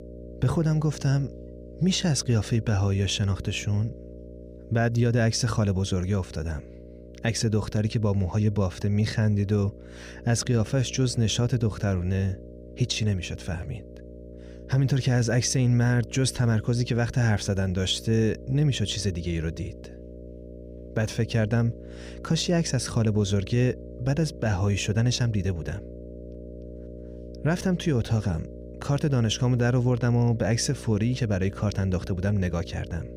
به خودم گفتم میشه از قیافه بهایی شناختشون؟ بعد یاد عکس خاله بزرگی افتادم. عکس دختری که با موهای بافته میخندید و از قیافش جز نشات دخترونه هیچی نمیشد فهمید. همینطور که از عکس این مرد جز تمرکزی که وقت حرف زدن داشته نمیشد چیز دیگه ای رو دید. بعد فکر کردم کاش عکس از خاله بزرگه بعد از بهایی شدنشم دیده بودم رفتم توی اتاقم کارت دانشگاهمو در آوردم و به عکس فوری که برای کارت انداخته بودم نگاه کردم